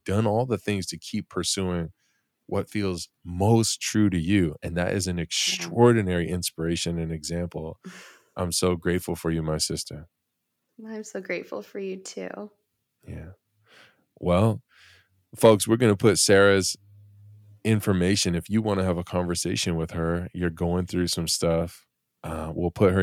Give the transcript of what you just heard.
done all the things to keep pursuing what feels most true to you. And that is an extraordinary inspiration and example. I'm so grateful for you, my sister. I'm so grateful for you, too. Yeah. Well, folks, we're going to put Sarah's information. If you want to have a conversation with her, you're going through some stuff. Uh, we'll put